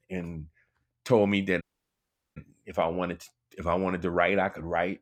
and told me that if I wanted to, if I wanted to write, I could